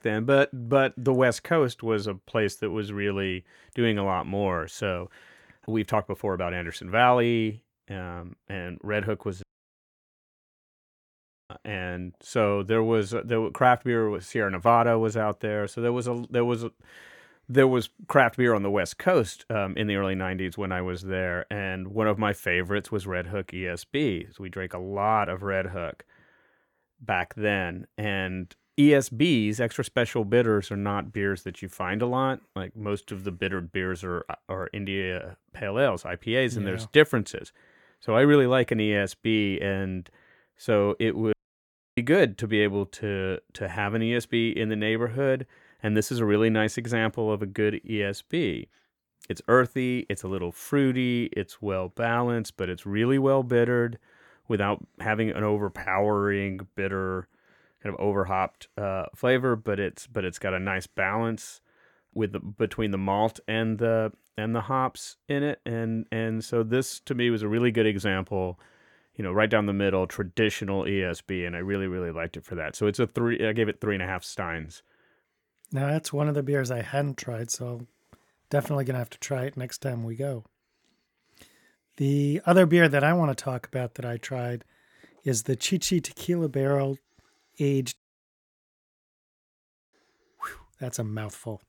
then. But but the West Coast was a place that was really doing a lot more. So we've talked before about Anderson Valley um, and Red Hook was Uh, and so there was the craft beer with Sierra Nevada was out there. So there was a there was. A, there was craft beer on the West Coast um, in the early '90s when I was there, and one of my favorites was Red Hook ESB. So we drank a lot of Red Hook back then, and ESBs, extra special bitters, are not beers that you find a lot. Like most of the bitter beers are are India Pale Ales, IPAs, and yeah. there's differences. So I really like an ESB, and so it was really good to be able to to have an ESB in the neighborhood. And this is a really nice example of a good ESB. It's earthy, it's a little fruity, it's well balanced, but it's really well bittered without having an overpowering bitter kind of overhopped uh, flavor, but it's but it's got a nice balance with the, between the malt and the and the hops in it and and so this to me was a really good example, you know, right down the middle, traditional ESB and I really really liked it for that. So it's a three I gave it three and a half steins. Now that's one of the beers I hadn't tried, so I'm definitely gonna to have to try it next time we go. The other beer that I want to talk about that I tried is the Chichi Tequila Barrel Aged Whew, that's a mouthful.